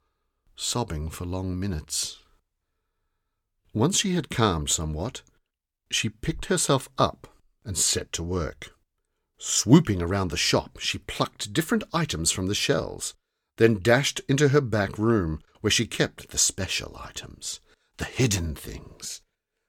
sobbing for long minutes. Once she had calmed somewhat, she picked herself up and set to work. Swooping around the shop, she plucked different items from the shelves, then dashed into her back room where she kept the special items, the hidden things.